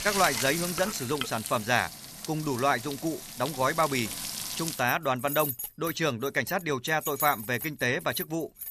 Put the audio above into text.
các loại giấy hướng dẫn sử dụng sản phẩm giả cùng đủ loại dụng cụ đóng gói bao bì. Trung tá Đoàn Văn Đông, đội trưởng đội cảnh sát điều tra tội phạm về kinh tế và chức vụ,